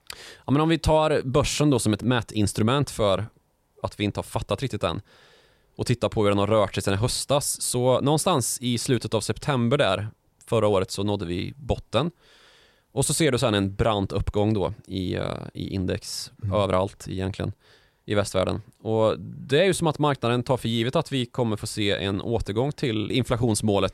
Ja, men om vi tar börsen då som ett mätinstrument för att vi inte har fattat riktigt än och titta på hur den har rört sig sedan i höstas. Så någonstans i slutet av september där förra året så nådde vi botten. Och så ser du sen en brant uppgång då i, uh, i index mm. överallt egentligen i västvärlden. Och det är ju som att marknaden tar för givet att vi kommer få se en återgång till